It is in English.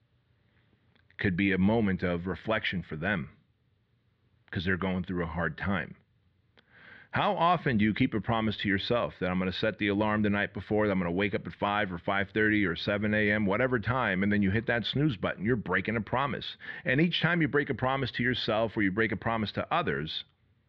could be a moment of reflection for them because they're going through a hard time how often do you keep a promise to yourself that i'm going to set the alarm the night before that i'm going to wake up at 5 or 5.30 or 7 a.m whatever time and then you hit that snooze button you're breaking a promise and each time you break a promise to yourself or you break a promise to others